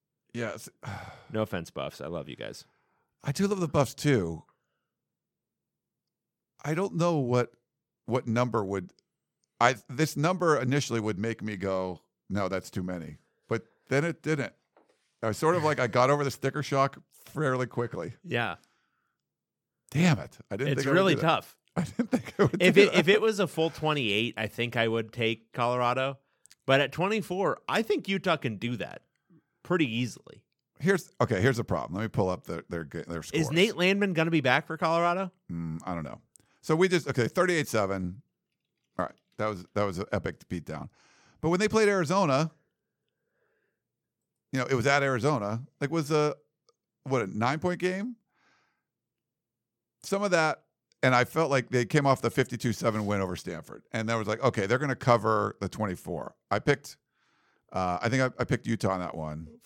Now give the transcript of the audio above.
Yes. No offense, buffs. I love you guys. I do love the buffs too. I don't know what what number would. I this number initially would make me go no, that's too many. But then it didn't. I was sort of like I got over the sticker shock fairly quickly. Yeah. Damn it! I didn't. It's think I really would tough. That. I didn't think I would do if, it, that. if it was a full twenty-eight. I think I would take Colorado, but at twenty-four, I think Utah can do that pretty easily. Here's okay. Here's the problem. Let me pull up their their, their scores. Is Nate Landman gonna be back for Colorado? Mm, I don't know. So we just okay thirty-eight-seven. All right, that was that was an epic beatdown, but when they played Arizona, you know it was at Arizona. Like it was a what a nine-point game some of that and i felt like they came off the 52-7 win over stanford and that was like okay they're going to cover the 24 i picked uh, i think I, I picked utah on that one